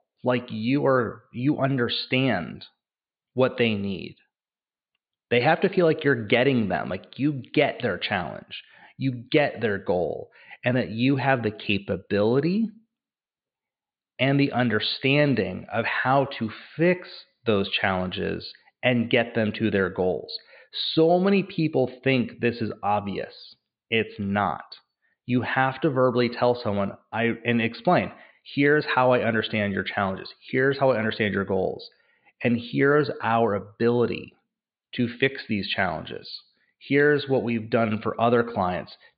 like you are you understand what they need they have to feel like you're getting them like you get their challenge you get their goal and that you have the capability and the understanding of how to fix those challenges and get them to their goals so many people think this is obvious it's not you have to verbally tell someone i and explain here's how i understand your challenges here's how i understand your goals and here's our ability to fix these challenges here's what we've done for other clients